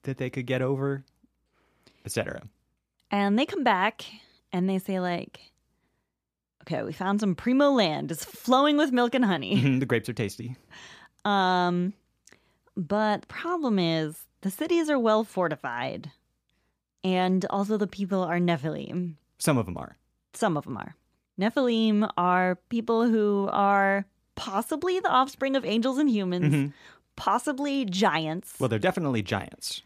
that they could get over et cetera and they come back and they say, like, okay, we found some primo land. It's flowing with milk and honey. Mm-hmm. The grapes are tasty. Um, But the problem is, the cities are well fortified. And also, the people are Nephilim. Some of them are. Some of them are. Nephilim are people who are possibly the offspring of angels and humans, mm-hmm. possibly giants. Well, they're definitely giants